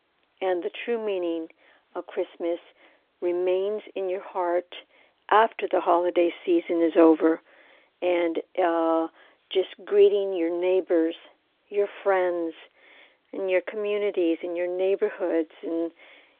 and the true meaning of Christmas remains in your heart after the holiday season is over and uh, just greeting your neighbors, your friends, and your communities, in your neighborhoods, and